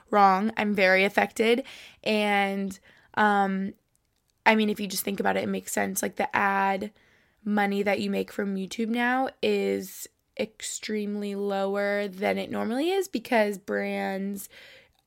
Wrong. I'm very affected, and um, I mean, if you just think about it, it makes sense. Like the ad money that you make from YouTube now is. Extremely lower than it normally is because brands